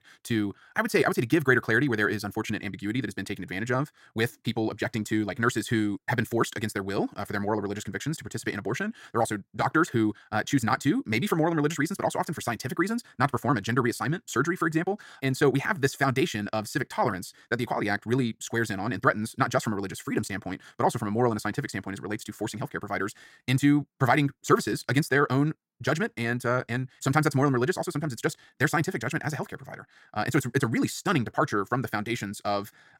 to, I would say, I would say to give greater clarity where there is unfortunate ambiguity that has been taken advantage of. With people objecting to, like, nurses who have been forced against their will uh, for their moral or religious convictions to participate in abortion. There are also doctors who uh, choose not to, maybe for moral and religious reasons, but also often for scientific reasons, not to perform a gender reassignment surgery, for example. And so we have this foundation of civic tolerance that the Equality Act really squares in on and threatens, not just from a religious freedom standpoint, but also from a moral and a scientific standpoint as it relates to forcing healthcare providers into providing services against their own judgment. And, uh, and sometimes that's moral and religious. Also, sometimes it's just their scientific judgment as a healthcare provider. Uh, and so it's, it's a really stunning departure from the foundations of